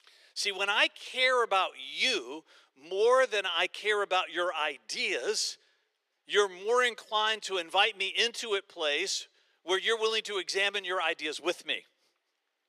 See, when I care about you more than I care about your ideas, you're more inclined to invite me into a place where you're willing to examine your ideas with me.